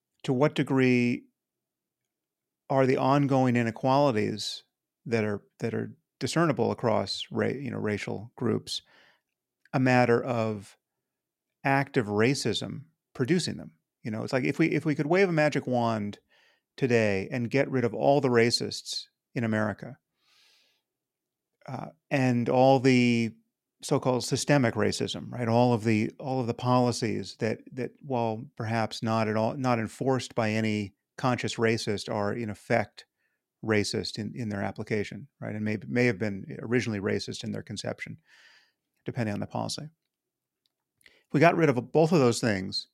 to what degree are the ongoing inequalities that are that are discernible across ra- you know racial groups a matter of active racism producing them you know, It's like if we, if we could wave a magic wand today and get rid of all the racists in America, uh, and all the so-called systemic racism, right? All of the all of the policies that, that, while perhaps not at all not enforced by any conscious racist are in effect racist in, in their application, right And may, may have been originally racist in their conception, depending on the policy. If we got rid of both of those things,